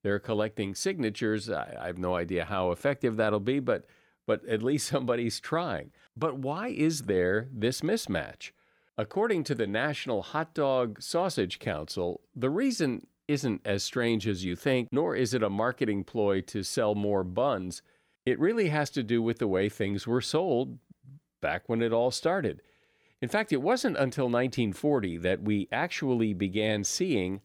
They're collecting signatures. I, I have no idea how effective that'll be, but, but at least somebody's trying. But why is there this mismatch? According to the National Hot Dog Sausage Council, the reason isn't as strange as you think, nor is it a marketing ploy to sell more buns. It really has to do with the way things were sold back when it all started. In fact, it wasn't until 1940 that we actually began seeing